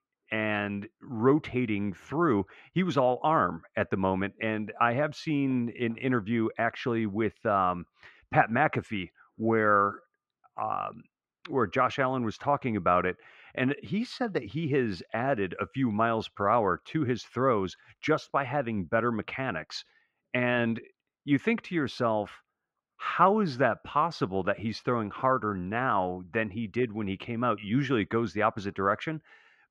And rotating through. He was all arm at the moment. And I have seen an interview actually with um Pat McAfee where um where Josh Allen was talking about it. And he said that he has added a few miles per hour to his throws just by having better mechanics. And you think to yourself, how is that possible that he's throwing harder now than he did when he came out? Usually it goes the opposite direction.